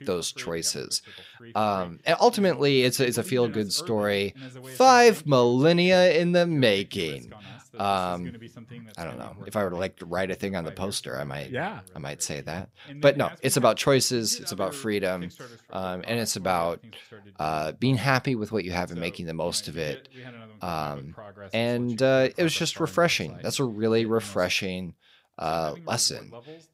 those choices. Um, and ultimately, it's a, it's a feel-good story. Five millennia in the making. Um, I don't know if I were to like to write a thing on the poster, I might. Yeah. I might say that, but no, it's about choices. It's about freedom, um, and it's about. Uh, being happy with what you have and making the most of it um, and uh, it was just refreshing. That's a really refreshing uh, lesson. Uh,